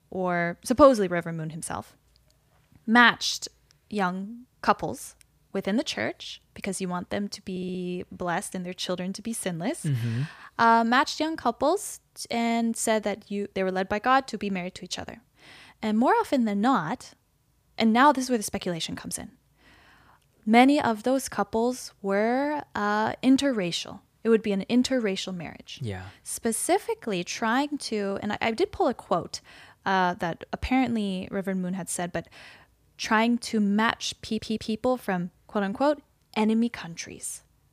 or supposedly Reverend Moon himself, matched young couples within the church because you want them to be blessed and their children to be sinless. Mm-hmm. Uh, matched young couples t- and said that you they were led by God to be married to each other. And more often than not, and now this is where the speculation comes in. Many of those couples were uh, interracial. It would be an interracial marriage. Yeah. Specifically, trying to, and I, I did pull a quote uh, that apparently Reverend Moon had said, but trying to match people from quote unquote enemy countries